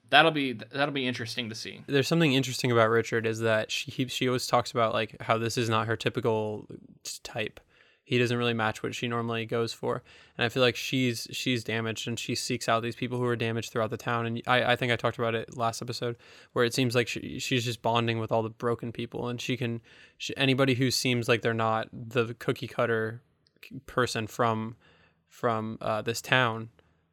'll be that'll be interesting to see there's something interesting about Richard is that she he, she always talks about like how this is not her typical type he doesn't really match what she normally goes for and I feel like she's she's damaged and she seeks out these people who are damaged throughout the town and I, I think I talked about it last episode where it seems like she, she's just bonding with all the broken people and she can she, anybody who seems like they're not the cookie cutter person from from uh, this town